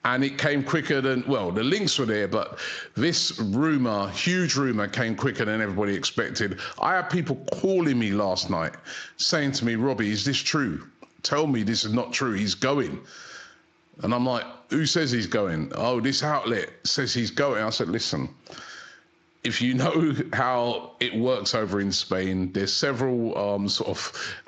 and it came quicker than, well, the links were there, but. This rumor, huge rumor, came quicker than everybody expected. I had people calling me last night saying to me, Robbie, is this true? Tell me this is not true. He's going. And I'm like, who says he's going? Oh, this outlet says he's going. I said, listen, if you know how it works over in Spain, there's several um, sort of